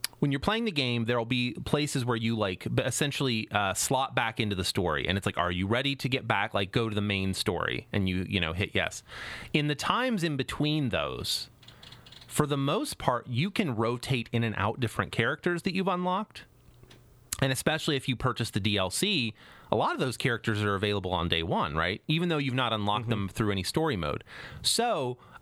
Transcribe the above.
when you're playing the game there'll be places where you like essentially uh, slot back into the story and it's like are you ready to get back like go to the main story and you you know hit yes in the times in between those for the most part, you can rotate in and out different characters that you've unlocked. And especially if you purchase the DLC, a lot of those characters are available on day one, right? Even though you've not unlocked mm-hmm. them through any story mode. So,